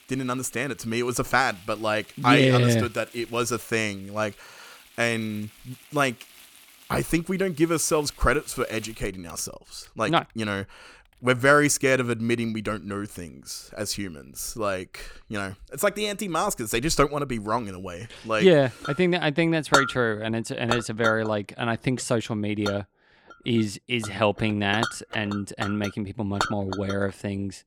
didn't understand it. To me, it was a fad, but like yeah. I understood that it was a thing. Like, and like, I think we don't give ourselves credits for educating ourselves. Like, no. you know, we're very scared of admitting we don't know things as humans. Like, you know, it's like the anti-maskers; they just don't want to be wrong in a way. Like, yeah, I think that, I think that's very true, and it's and it's a very like, and I think social media is is helping that and and making people much more aware of things